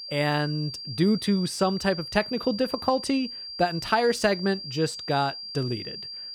and due to some type of technical difficulty that entire segment just got deleted.